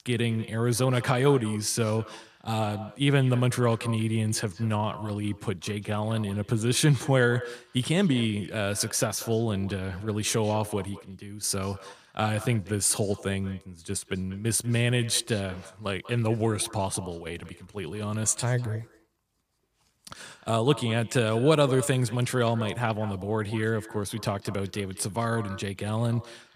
Arizona Coyotes. So uh, even the Montreal Canadiens have not really put Jake Allen in a position where he can be uh, successful and uh, really show off what he can do. So. I think this whole thing has just been mismanaged uh, like in the worst possible way to be completely honest. I agree. Uh, looking at uh, what other things Montreal might have on the board here, of course we talked about David Savard and Jake Allen,